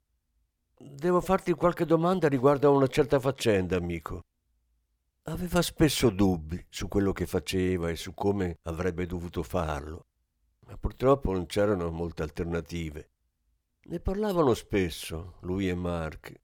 Devo farti qualche domanda riguardo a una certa faccenda, amico. Aveva spesso dubbi su quello che faceva e su come avrebbe dovuto farlo. Ma purtroppo non c'erano molte alternative. Ne parlavano spesso lui e Mark,